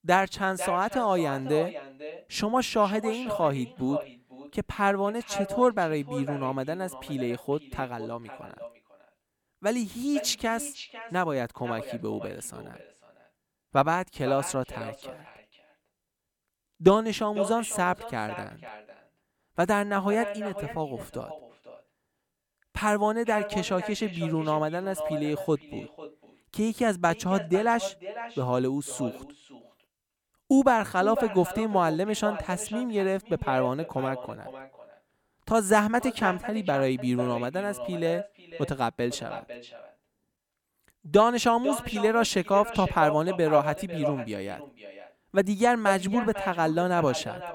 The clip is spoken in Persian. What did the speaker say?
در چند ساعت آینده شما شاهد این خواهید بود که پروانه چطور برای بیرون آمدن از پیله خود تقلا می کند. ولی هیچ کس نباید کمکی به او برساند و بعد کلاس را ترک کرد. دانش آموزان صبر کردند و در نهایت این اتفاق افتاد. پروانه در کشاکش بیرون آمدن از پیله خود بود که یکی از بچه ها دلش به حال او سوخت. او برخلاف گفته معلمشان تصمیم گرفت به پروانه کمک کند تا زحمت کمتری برای بیرون آمدن از پیله متقبل شود. دانش آموز پیله را شکاف تا پروانه به راحتی بیرون بیاید و دیگر مجبور به تقلا نباشد